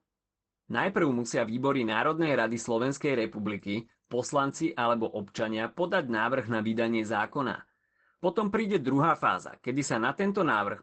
Najprv musia výbory Národnej rady Slovenskej republiky, poslanci alebo občania podať návrh na vydanie zákona. Potom príde druhá fáza, kedy sa na tento návrh